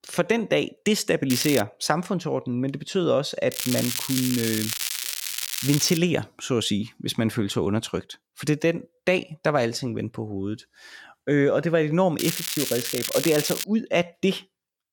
for den dag destabilisere samfundsordenen men det betød også at man kunne øh, ventilere så at sige hvis man følte sig undertrykt. for det er den dag der var alting vendt på hovedet øh, og det var et enormt effektivt redskab og det er altså ud af det